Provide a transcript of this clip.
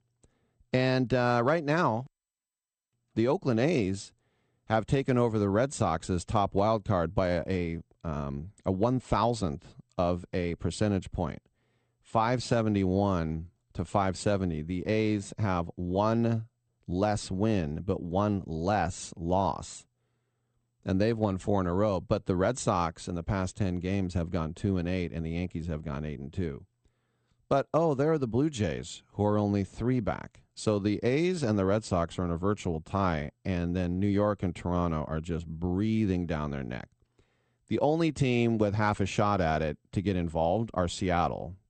And uh, right now, the Oakland A's have taken over the Red Sox's top wild card by a 1,000th a, um, a of a percentage point 571 to 570. The A's have one. Less win, but one less loss, and they've won four in a row. But the Red Sox in the past ten games have gone two and eight, and the Yankees have gone eight and two. But oh, there are the Blue Jays who are only three back. So the A's and the Red Sox are in a virtual tie, and then New York and Toronto are just breathing down their neck. The only team with half a shot at it to get involved are Seattle